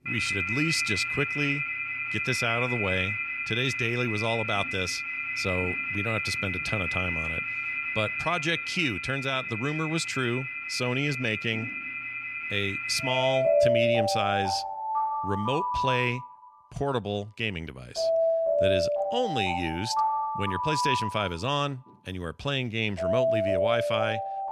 we should at least just quickly Get this out of the way. Today's daily was all about this, so we don't have to spend a ton of time on it. But Project Q turns out the rumor was true. Sony is making a small to medium size remote play portable gaming device that is only used when your PlayStation 5 is on and you are playing games remotely via Wi Fi